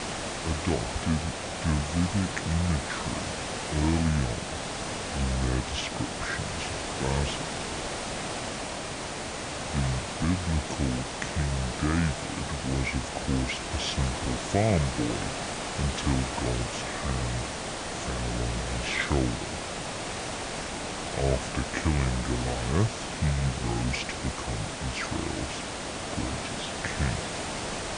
adopted Davidic imagery early on in their descriptions of basil the biblical king david was of course a simple farm boy until god's hand fell on his shoulder after killing goliath he rose to become israel's greatest king